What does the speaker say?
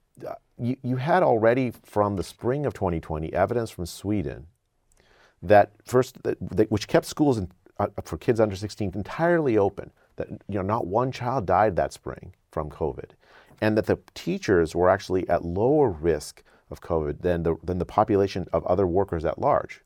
Uh, you had already from the spring of 2020 evidence from Sweden that first, which kept schools for kids under 16 entirely open, that you know, not one child died that spring from COVID, and that the teachers were actually at lower risk of COVID than the, than the population of other workers at large.